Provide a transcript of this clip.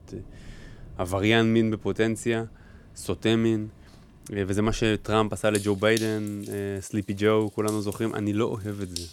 עבריין מין בפוטנציה, סוטה מין. וזה מה שטראמפ עשה לג'ו ביידן, סליפי ג'ו, כולנו זוכרים, אני לא אוהב את זה.